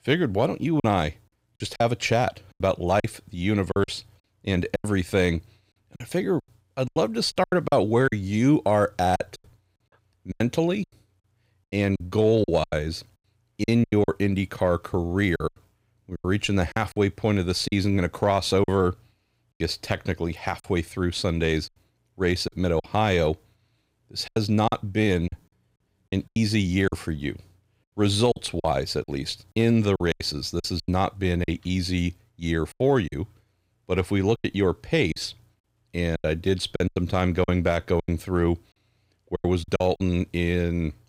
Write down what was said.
figured why don't you and I just have a chat about life, the universe. And everything. And I figure I'd love to start about where you are at mentally and goal wise in your IndyCar career. We're reaching the halfway point of the season, going to cross over, I guess technically halfway through Sunday's race at Mid Ohio. This has not been an easy year for you, results wise at least, in the races. This has not been an easy year for you but if we look at your pace, and i did spend some time going back, going through, where was dalton in